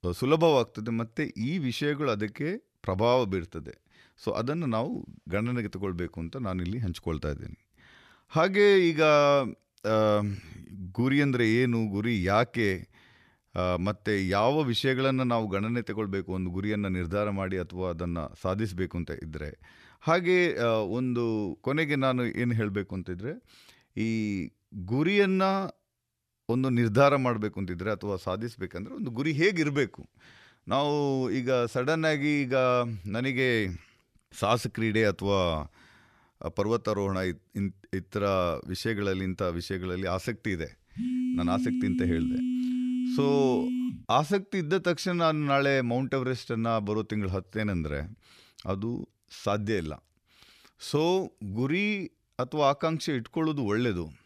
ಸುಲಭವಾಗ್ತದೆ ಮತ್ತು ಈ ವಿಷಯಗಳು ಅದಕ್ಕೆ ಪ್ರಭಾವ ಬೀರ್ತದೆ ಸೊ ಅದನ್ನು ನಾವು ಗಣನೆಗೆ ತಗೊಳ್ಬೇಕು ಅಂತ ನಾನಿಲ್ಲಿ ಹಂಚ್ಕೊಳ್ತಾ ಇದ್ದೀನಿ ಹಾಗೆ ಈಗ ಗುರಿ ಅಂದರೆ ಏನು ಗುರಿ ಯಾಕೆ ಮತ್ತು ಯಾವ ವಿಷಯಗಳನ್ನು ನಾವು ಗಣನೆ ತಗೊಳ್ಬೇಕು ಒಂದು ಗುರಿಯನ್ನು ನಿರ್ಧಾರ ಮಾಡಿ ಅಥವಾ ಅದನ್ನು ಸಾಧಿಸಬೇಕು ಅಂತ ಇದ್ದರೆ ಹಾಗೆ ಒಂದು ಕೊನೆಗೆ ನಾನು ಏನು ಹೇಳಬೇಕು ಅಂತಿದ್ರೆ ಈ ಗುರಿಯನ್ನು ಒಂದು ನಿರ್ಧಾರ ಮಾಡಬೇಕು ಅಂತಿದ್ರೆ ಅಥವಾ ಸಾಧಿಸಬೇಕಂದ್ರೆ ಒಂದು ಗುರಿ ಹೇಗಿರಬೇಕು ನಾವು ಈಗ ಸಡನ್ನಾಗಿ ಈಗ ನನಗೆ ಸಾಹಸ ಕ್ರೀಡೆ ಅಥವಾ ಪರ್ವತಾರೋಹಣ ಇತ್ ಇಂಥ ಇತರ ವಿಷಯಗಳಲ್ಲಿ ಇಂಥ ವಿಷಯಗಳಲ್ಲಿ ಆಸಕ್ತಿ ಇದೆ ನಾನು ಆಸಕ್ತಿ ಅಂತ ಹೇಳಿದೆ ಸೊ ಆಸಕ್ತಿ ಇದ್ದ ತಕ್ಷಣ ನಾನು ನಾಳೆ ಮೌಂಟ್ ಎವರೆಸ್ಟನ್ನು ಬರೋ ತಿಂಗಳು ಹತ್ತೇನೆಂದರೆ ಅದು ಸಾಧ್ಯ ಇಲ್ಲ ಸೊ ಗುರಿ ಅಥವಾ ಆಕಾಂಕ್ಷೆ ಇಟ್ಕೊಳ್ಳೋದು ಒಳ್ಳೆಯದು